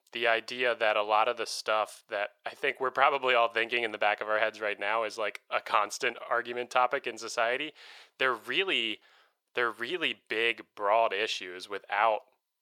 the idea that a lot of the stuff that i think we're probably all thinking in the back of our heads right now is like a constant argument topic in society they're really they're really big broad issues without